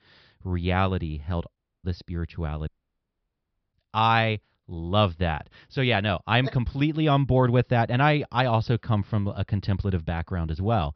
Reality held the spirituality I love that. So yeah, no, I'm completely on board with that. And I I also come from a contemplative background as well.